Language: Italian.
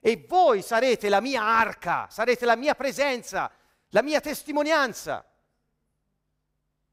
E voi sarete la mia arca, sarete la mia presenza, la mia testimonianza.